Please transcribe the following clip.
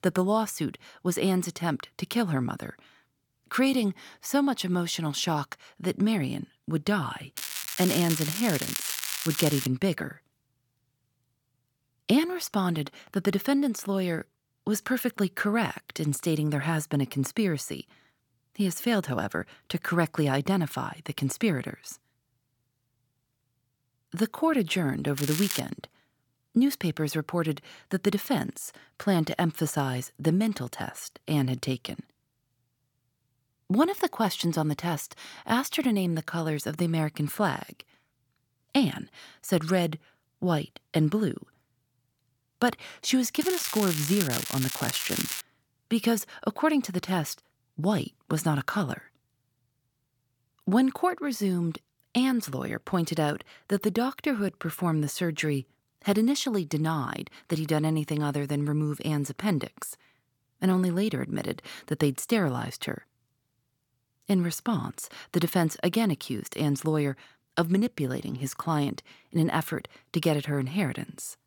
that the lawsuit was Anne's attempt to kill her mother, creating so much emotional shock that Marion would die and Anne's inheritance would get even bigger. Anne responded that the defendant's lawyer was perfectly correct in stating there has been a conspiracy. He has failed, however, to correctly identify the conspirators. The court adjourned over the weekend. Newspapers reported that the defense planned to emphasize the mental test Anne had taken. One of the questions on the test asked her to name the colors of the American flag. Anne said red, white, and blue. But she was given a score of zero on the question because, according to the test, white was not a color. When court resumed, Anne's lawyer pointed out that the doctor who had performed the surgery had initially denied that he'd done anything other than remove Anne's appendix and only later admitted that they'd sterilized her. In response, the defense again accused Anne's lawyer of manipulating his client in an effort to get at her inheritance.